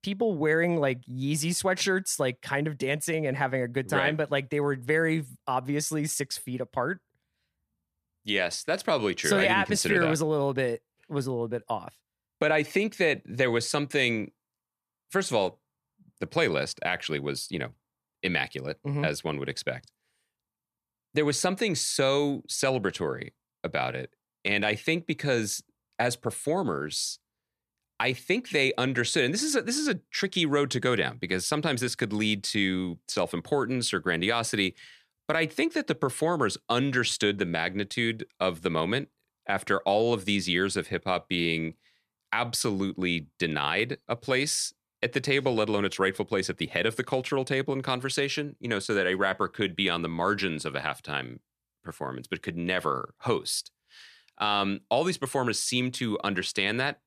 people wearing like Yeezy sweatshirts, like kind of dancing and having a good time, right. but like they were very obviously six feet apart. Yes, that's probably true. So the I atmosphere that. was a little bit was a little bit off. But I think that there was something. First of all, the playlist actually was you know. Immaculate mm-hmm. as one would expect. There was something so celebratory about it. and I think because as performers, I think they understood and this is a, this is a tricky road to go down because sometimes this could lead to self-importance or grandiosity, but I think that the performers understood the magnitude of the moment after all of these years of hip-hop being absolutely denied a place. At the table, let alone its rightful place at the head of the cultural table in conversation, you know, so that a rapper could be on the margins of a halftime performance, but could never host. Um, all these performers seem to understand that